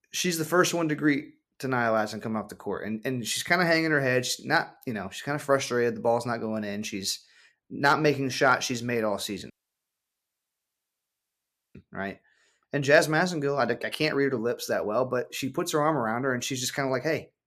She's the first one to greet and come off the court. And and she's kind of hanging her head. She's not, you know, she's kind of frustrated. The ball's not going in. She's not making shots she's made all season, right? And Jazz Masengill, I, I can't read her lips that well, but she puts her arm around her and she's just kind of like, hey,